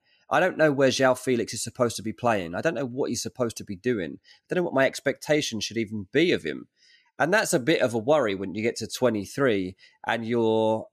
I don't know where Xiao Felix is supposed to be playing. I don't know what he's supposed to be doing. I don't know what my expectations should even be of him. And that's a bit of a worry when you get to 23 and you're